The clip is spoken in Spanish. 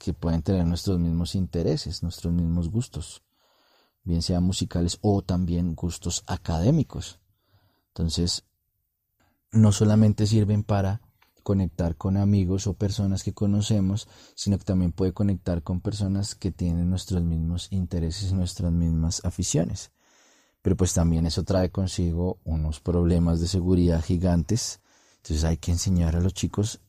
que pueden tener nuestros mismos intereses, nuestros mismos gustos, bien sean musicales o también gustos académicos. Entonces, no solamente sirven para conectar con amigos o personas que conocemos, sino que también puede conectar con personas que tienen nuestros mismos intereses, nuestras mismas aficiones. Pero pues también eso trae consigo unos problemas de seguridad gigantes. Entonces hay que enseñar a los chicos